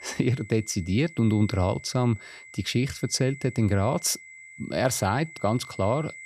sehr dezidiert und unterhaltsam die Geschichte erzählt hat in Graz. Er sagt ganz klar,